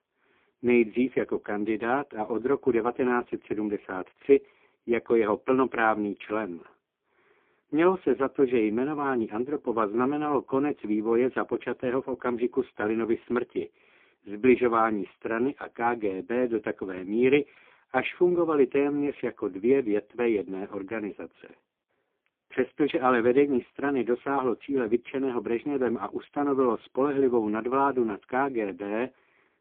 Nejdřív jako kandidát a od roku 1973 jako jeho plnoprávný člen. Mělo se za to, že jmenování Andropova znamenalo konec vývoje započatého v okamžiku Stalinovy smrti, zbližování strany a KGB do takové míry, až fungovaly téměř jako dvě větve jedné organizace. Přestože ale vedení strany dosáhlo cíle vytčeného Brežněvem a ustanovilo spolehlivou nadvládu nad KGB,